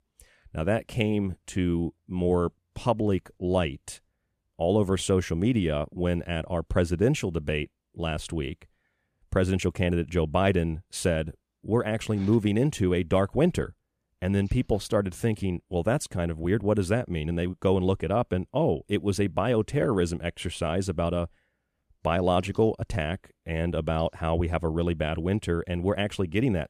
Now, that came to more public light all over social media when, at our presidential debate last week, presidential candidate Joe Biden said, We're actually moving into a dark winter. And then people started thinking, Well, that's kind of weird. What does that mean? And they would go and look it up and, Oh, it was a bioterrorism exercise about a Biological attack and about how we have a really bad winter. And we're actually getting that